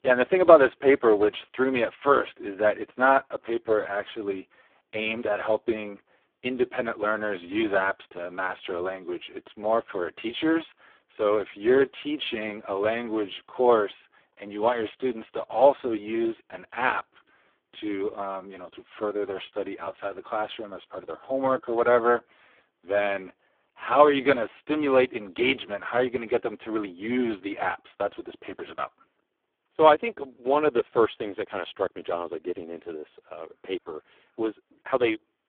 Yeah. And the thing about this paper, which threw me at first, is that it's not a paper actually aimed at helping independent learners use apps to master a language. It's more for teachers. So if you're teaching a language course, and you want your students to also use an app to um, you know to further their study outside of the classroom as part of their homework or whatever then how are you going to stimulate engagement how are you going to get them to really use the apps that's what this paper is about so i think one of the first things that kind of struck me john as i was like getting into this uh, paper was how they